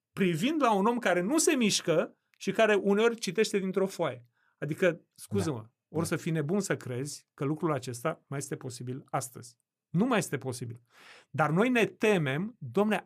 Privind la un om care nu se mișcă și care uneori citește dintr-o foaie. Adică, scuză-mă, da, or da. să fii nebun să crezi că lucrul acesta mai este posibil astăzi. Nu mai este posibil. Dar noi ne temem, domne